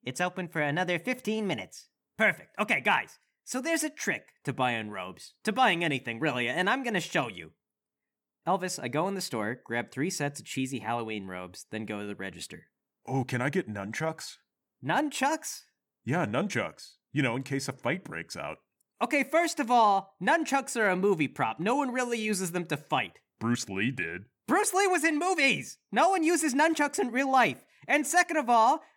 It's open for another 15 minutes. Perfect. Okay, guys. So there's a trick to buying robes, to buying anything, really, and I'm gonna show you. Elvis, I go in the store, grab three sets of cheesy Halloween robes, then go to the register. Oh, can I get nunchucks? Nunchucks? Yeah, nunchucks. You know, in case a fight breaks out. Okay, first of all, nunchucks are a movie prop. No one really uses them to fight. Bruce Lee did. Bruce Lee was in movies! No one uses nunchucks in real life. And second of all,